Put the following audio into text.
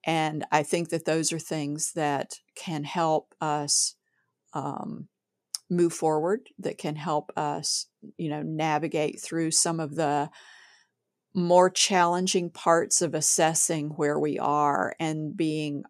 and i think that those are things that can help us um, move forward that can help us you know navigate through some of the more challenging parts of assessing where we are and being